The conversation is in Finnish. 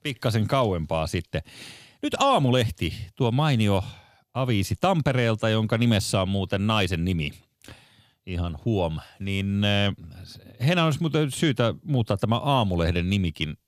pikkasen kauempaa sitten. Nyt Aamulehti, tuo mainio aviisi Tampereelta, jonka nimessä on muuten naisen nimi. Ihan huom. Niin heidän olisi muuten syytä muuttaa tämä Aamulehden nimikin